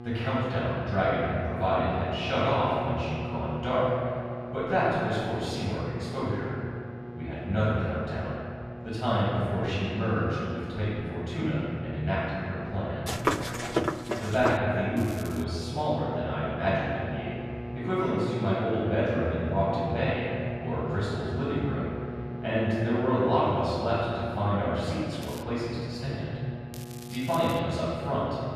The countdown Dragon had provided had shut off when she'd gone dark, but that was for Seamorg exposure. We had another countdown, the time before she merged with Titan Fortuna and enacted her plan. The back of the Uther was smaller than I'd imagined it being, equivalent to my old bedroom in Brockton Bay, or Crystal's living room, and there were a lot of us left to find our seats or places to stand. Defiant was up front,